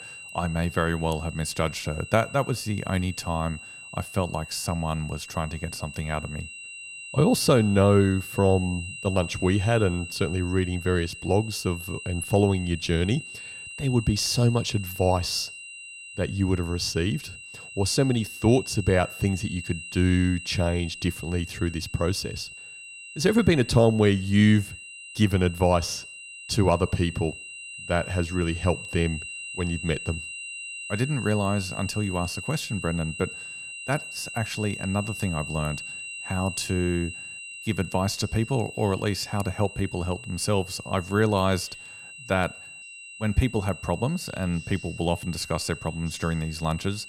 i may very well have misjudged her that that was the only time i felt like someone was trying to get something out of me i also know from the lunch we had and certainly reading various blogs of and following your journey there would be so much advice that you would have received or so many thoughts about things that you could do change differently through this process has there ever been a time where you've Given advice to other people that has really helped them when you've met them. I didn't realize until you asked the question, Brendan, but that's actually another thing I've learned how to give advice to people, or at least how to help people help themselves. I've realized that when people have problems, and people will often discuss their problems during these lunches,